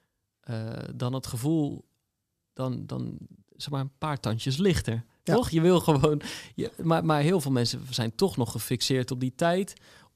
dan het gevoel, dan dan, een paar tandjes lichter. Toch? Je wil gewoon, maar, maar heel veel mensen zijn toch nog gefixeerd op die tijd.